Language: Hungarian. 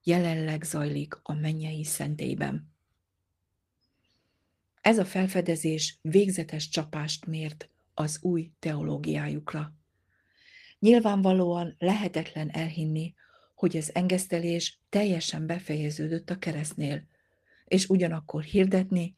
jelenleg zajlik a mennyei szentélyben. Ez a felfedezés végzetes csapást mért az új teológiájukra nyilvánvalóan lehetetlen elhinni, hogy az engesztelés teljesen befejeződött a keresztnél, és ugyanakkor hirdetni,